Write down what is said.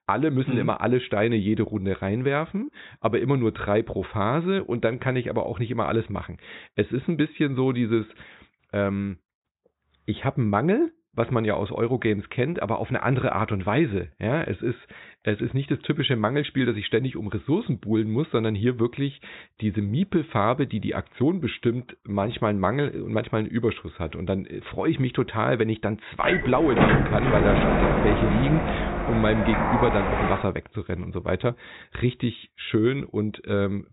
alle müssen mhm. immer alle Steine jede Runde reinwerfen, aber immer nur drei pro Phase. Und dann kann ich aber auch nicht immer alles machen. Es ist ein bisschen so dieses, ähm, ich habe einen Mangel. Was man ja aus Eurogames kennt, aber auf eine andere Art und Weise. Ja, es ist, es ist nicht das typische Mangelspiel, dass ich ständig um Ressourcen buhlen muss, sondern hier wirklich diese Miepelfarbe, die die Aktion bestimmt, manchmal einen Mangel und manchmal einen Überschuss hat. Und dann freue ich mich total, wenn ich dann zwei blaue nehmen kann, weil da, da welche liegen, um meinem Gegenüber dann auf dem Wasser wegzurennen und so weiter. Richtig schön und ähm,